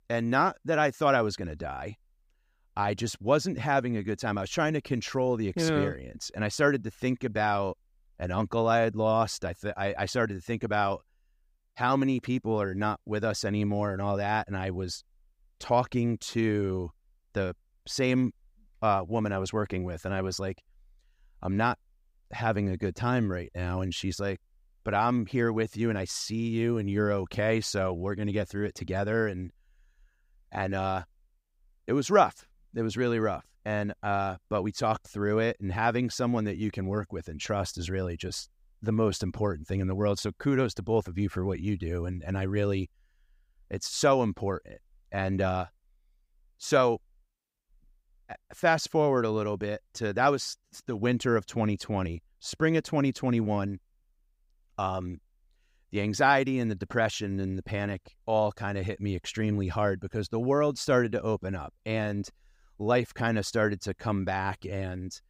and not that I thought I was going to die, I just wasn't having a good time. I was trying to control the experience, yeah. and I started to think about an uncle I had lost. I, th- I I started to think about how many people are not with us anymore, and all that. And I was talking to the same uh, woman I was working with, and I was like. I'm not having a good time right now and she's like but I'm here with you and I see you and you're okay so we're going to get through it together and and uh it was rough it was really rough and uh but we talked through it and having someone that you can work with and trust is really just the most important thing in the world so kudos to both of you for what you do and and I really it's so important and uh so Fast forward a little bit to that was the winter of 2020, spring of 2021. Um, the anxiety and the depression and the panic all kind of hit me extremely hard because the world started to open up and life kind of started to come back. And